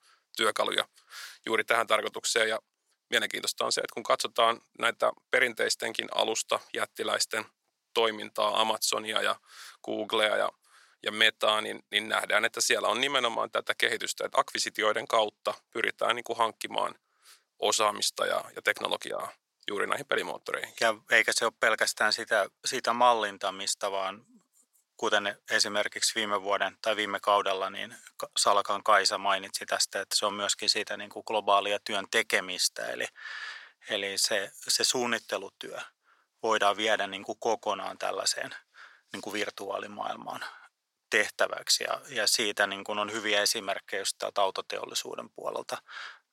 työkaluja juuri tähän tarkoitukseen. Ja mielenkiintoista on se, että kun katsotaan näitä perinteistenkin alusta jättiläisten toimintaa, Amazonia ja Googlea ja Metaa, niin, niin nähdään, että siellä on nimenomaan tätä kehitystä, että akvisitioiden kautta pyritään niin kuin hankkimaan osaamista ja, ja teknologiaa juuri näihin pelimoottoreihin. eikä se ole pelkästään sitä, sitä mallintamista, vaan kuten esimerkiksi viime vuoden tai viime kaudella, niin Salkan Kaisa mainitsi tästä, että se on myöskin siitä niin kuin globaalia työn tekemistä, eli, eli, se, se suunnittelutyö voidaan viedä niin kuin kokonaan tällaiseen niin kuin virtuaalimaailmaan tehtäväksi. Ja, ja siitä niin kuin on hyviä esimerkkejä just autoteollisuuden puolelta.